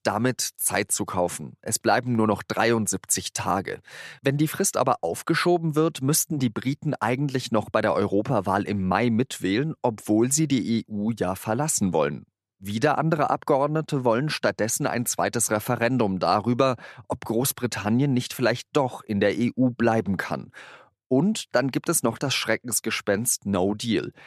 damit Zeit zu kaufen. Es bleiben nur noch 73 Tage. Wenn die Frist aber aufgeschoben wird, müssten die Briten eigentlich noch bei der Europawahl im Mai mitwählen, obwohl sie die EU ja verlassen wollen. Wieder andere Abgeordnete wollen stattdessen ein zweites Referendum darüber, ob Großbritannien nicht vielleicht doch in der EU bleiben kann. Und dann gibt es noch das Schreckensgespenst No-Deal,